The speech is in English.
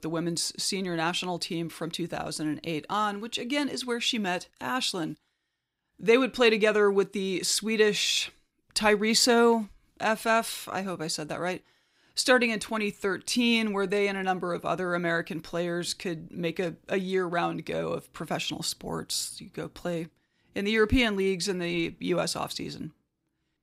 the women's senior national team from 2008 on, which again is where she met Ashlyn. They would play together with the Swedish Tyrisso FF. I hope I said that right. Starting in 2013, where they and a number of other American players could make a, a year round go of professional sports. You go play in the European leagues in the US offseason.